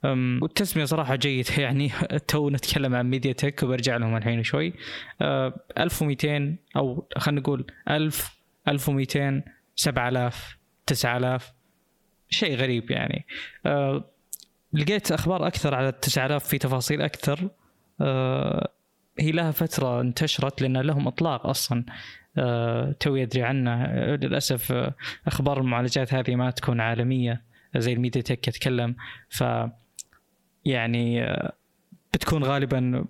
مم. والتسميه صراحه جيده يعني تو نتكلم عن ميديا تك وبرجع لهم الحين شوي 1200 او خلينا نقول 1000 1200 سبع آلاف تسعة آلاف شيء غريب يعني أه، لقيت اخبار اكثر على آلاف في تفاصيل اكثر أه، هي لها فتره انتشرت لان لهم اطلاق اصلا أه، توي ادري عنها للاسف اخبار المعالجات هذه ما تكون عالميه زي الميديا تيك تتكلم ف يعني أه، بتكون غالبا